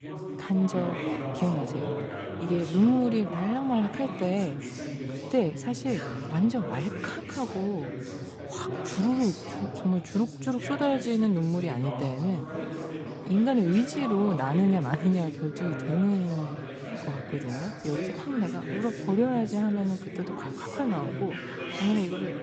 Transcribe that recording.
간적 기억나세요? 이게 눈물이 날락말락 할때 그때 사실 완전 왈칵하고 확 주르륵, 주, 정말 주룩주룩 쏟아지는 눈물이 아닐 때에는 인간의 의지로 나느냐 마느냐가 결정이 되는 것 같거든요. 그래서 여기서 확 내가 울어 버려야지 하면은 그때도 콸콸콸 나오고, 아니라 이거를